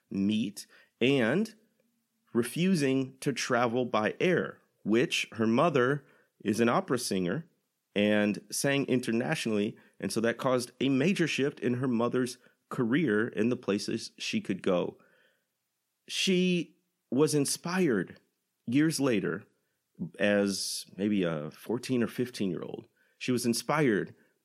meat and refusing to travel by air, which her mother is an opera singer. And sang internationally. And so that caused a major shift in her mother's career and the places she could go. She was inspired years later as maybe a 14 or 15 year old. She was inspired